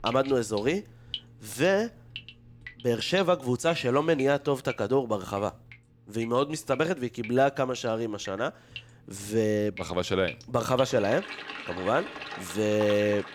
עמדנו אזורי, ו... באר שבע קבוצה שלא מניעה טוב את הכדור ברחבה. והיא מאוד מסתבכת והיא קיבלה כמה שערים השנה. ו... ברחבה שלהם. ברחבה שלהם, כמובן. ו...